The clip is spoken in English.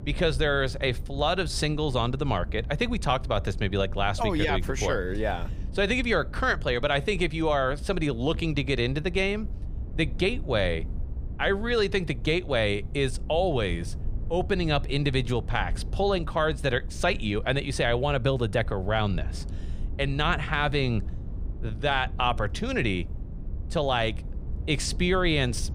Because there's a flood of singles onto the market. I think we talked about this maybe like last week. Oh or yeah, the week for before. sure. Yeah. So I think if you're a current player, but I think if you are somebody looking to get into the game, the gateway. I really think the gateway is always opening up individual packs, pulling cards that excite you, and that you say, "I want to build a deck around this," and not having that opportunity to like experience